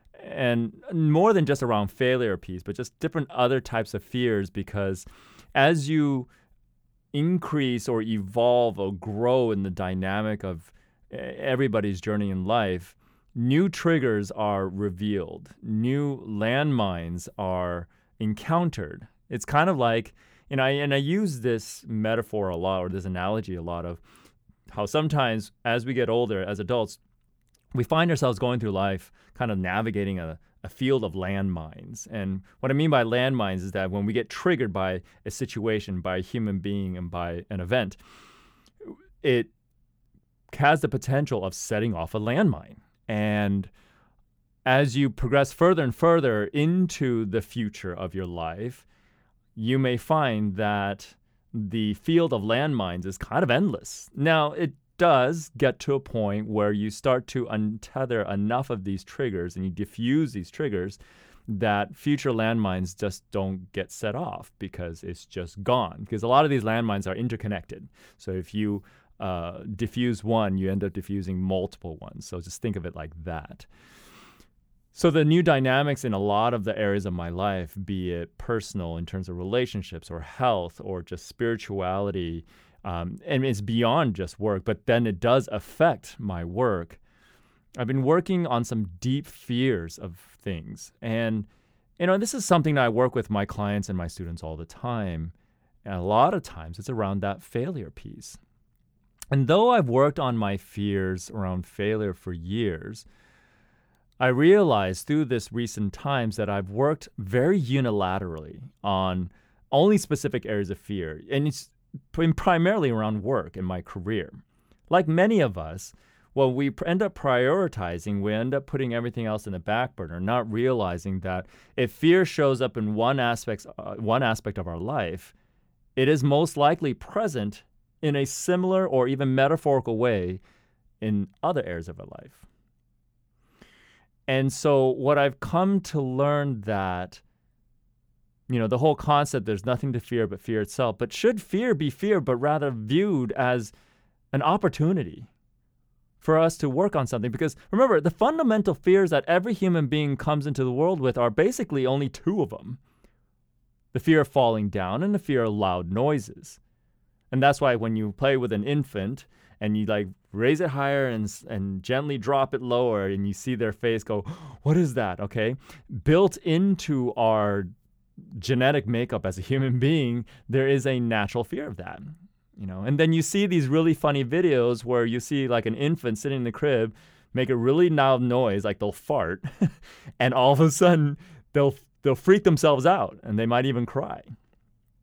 and more than just around failure piece, but just different other types of fears, because as you increase or evolve or grow in the dynamic of everybody's journey in life, new triggers are revealed, New landmines are encountered. It's kind of like, and I, and I use this metaphor a lot or this analogy a lot of how sometimes as we get older, as adults, we find ourselves going through life kind of navigating a, a field of landmines. And what I mean by landmines is that when we get triggered by a situation, by a human being, and by an event, it has the potential of setting off a landmine. And as you progress further and further into the future of your life, you may find that the field of landmines is kind of endless. Now, it does get to a point where you start to untether enough of these triggers and you diffuse these triggers that future landmines just don't get set off because it's just gone. Because a lot of these landmines are interconnected. So if you uh, diffuse one, you end up diffusing multiple ones. So just think of it like that so the new dynamics in a lot of the areas of my life be it personal in terms of relationships or health or just spirituality um, and it's beyond just work but then it does affect my work i've been working on some deep fears of things and you know this is something that i work with my clients and my students all the time and a lot of times it's around that failure piece and though i've worked on my fears around failure for years I realized through this recent times that I've worked very unilaterally on only specific areas of fear, and it's primarily around work in my career. Like many of us, what we end up prioritizing, we end up putting everything else in the back burner, not realizing that if fear shows up in one aspect, one aspect of our life, it is most likely present in a similar or even metaphorical way in other areas of our life. And so what I've come to learn that, you know the whole concept, there's nothing to fear but fear itself, but should fear be fear, but rather viewed as an opportunity for us to work on something? Because remember, the fundamental fears that every human being comes into the world with are basically only two of them: the fear of falling down and the fear of loud noises. And that's why when you play with an infant and you like raise it higher and, and gently drop it lower, and you see their face go, What is that? Okay. Built into our genetic makeup as a human being, there is a natural fear of that. You know, and then you see these really funny videos where you see like an infant sitting in the crib make a really loud noise, like they'll fart, and all of a sudden they'll, they'll freak themselves out and they might even cry.